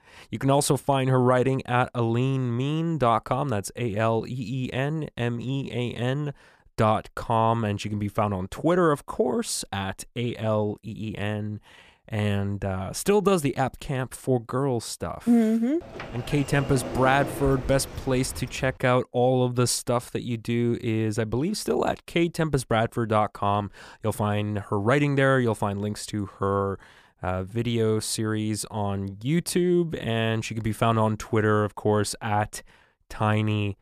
You can also find her writing at alinemean.com. That's A-L-E-E-N-M-E-A-N dot com. And she can be found on Twitter, of course, at A-L-E-E-N. And uh, still does the App Camp for Girls stuff. Mm-hmm. And K Tempest Bradford, best place to check out all of the stuff that you do is, I believe, still at ktempestbradford.com. You'll find her writing there. You'll find links to her uh, video series on YouTube. And she can be found on Twitter, of course, at Tiny